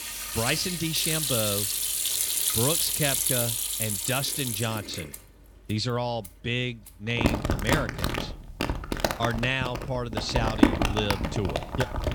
Bryson DeChambeau, Brooks Kepka and dustin johnson these are all big name americans are now part of the saudi live tour yep